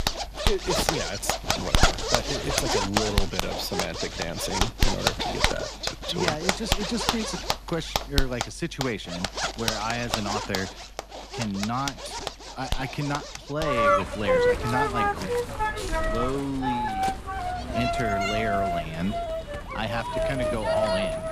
it, it's yeah, it's whatever. That it, it's like a little bit of semantic dancing in order to get that to, to Yeah, work. it just it just creates a question or like a situation where I as an author cannot I, I cannot play with layers. I cannot like g- slowly Enter layer land, I have to kind of go all in,